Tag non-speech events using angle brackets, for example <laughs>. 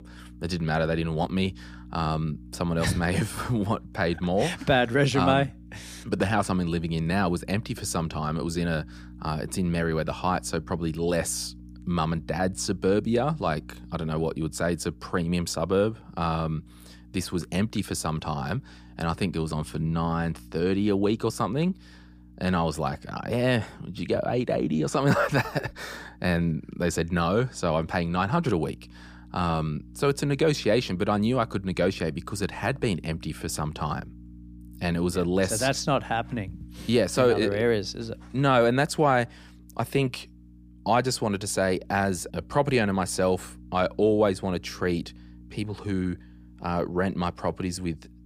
it didn't matter they didn't want me um, someone else may have <laughs> want, paid more bad resume um, but the house i'm living in now was empty for some time it was in a uh, it's in merriweather heights so probably less mum and dad suburbia like i don't know what you would say it's a premium suburb um, this was empty for some time, and I think it was on for nine thirty a week or something, and I was like, oh, "Yeah, would you go eight eighty or something like that?" And they said no, so I'm paying nine hundred a week. Um, so it's a negotiation, but I knew I could negotiate because it had been empty for some time, and it was yeah. a less. So that's not happening. Yeah, in so other it, areas is it no, and that's why I think I just wanted to say, as a property owner myself, I always want to treat people who. Uh, Rent my properties with